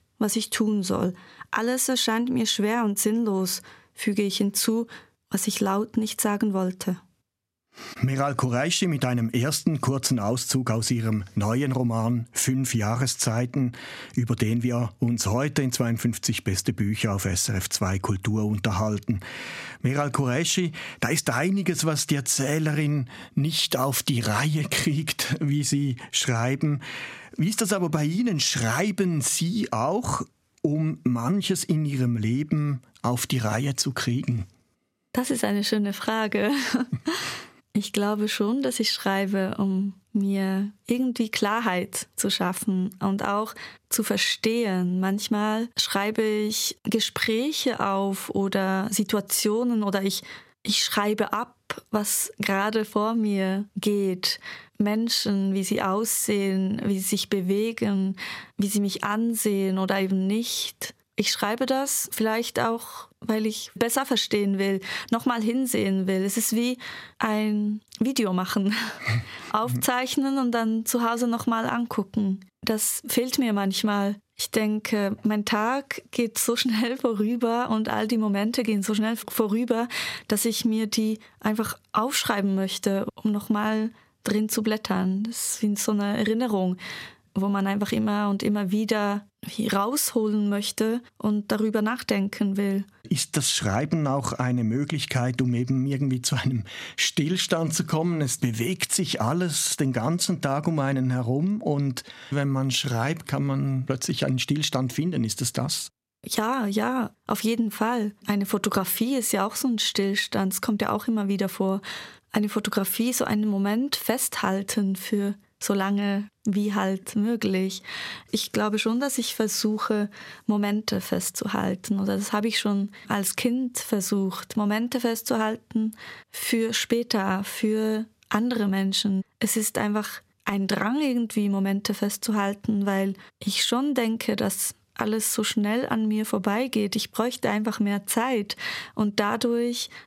was ich tun soll. Alles erscheint mir schwer und sinnlos. Füge ich hinzu, was ich laut nicht sagen wollte. Meral Kureishi mit einem ersten kurzen Auszug aus ihrem neuen Roman Fünf Jahreszeiten, über den wir uns heute in 52 beste Bücher auf SRF2 Kultur unterhalten. Meral Kureishi, da ist einiges, was die Erzählerin nicht auf die Reihe kriegt, wie sie schreiben. Wie ist das aber bei Ihnen? Schreiben Sie auch, um manches in Ihrem Leben auf die Reihe zu kriegen? Das ist eine schöne Frage. Ich glaube schon, dass ich schreibe, um mir irgendwie Klarheit zu schaffen und auch zu verstehen. Manchmal schreibe ich Gespräche auf oder Situationen oder ich, ich schreibe ab, was gerade vor mir geht. Menschen, wie sie aussehen, wie sie sich bewegen, wie sie mich ansehen oder eben nicht. Ich schreibe das vielleicht auch weil ich besser verstehen will, nochmal hinsehen will. Es ist wie ein Video machen, aufzeichnen und dann zu Hause nochmal angucken. Das fehlt mir manchmal. Ich denke, mein Tag geht so schnell vorüber und all die Momente gehen so schnell vorüber, dass ich mir die einfach aufschreiben möchte, um nochmal drin zu blättern. Das ist wie so eine Erinnerung, wo man einfach immer und immer wieder rausholen möchte und darüber nachdenken will ist das schreiben auch eine möglichkeit um eben irgendwie zu einem stillstand zu kommen es bewegt sich alles den ganzen tag um einen herum und wenn man schreibt kann man plötzlich einen stillstand finden ist das das ja ja auf jeden fall eine fotografie ist ja auch so ein stillstand es kommt ja auch immer wieder vor eine fotografie so einen moment festhalten für so lange wie halt möglich. Ich glaube schon, dass ich versuche, Momente festzuhalten. Oder das habe ich schon als Kind versucht, Momente festzuhalten für später, für andere Menschen. Es ist einfach ein Drang irgendwie, Momente festzuhalten, weil ich schon denke, dass alles so schnell an mir vorbeigeht. Ich bräuchte einfach mehr Zeit. Und dadurch,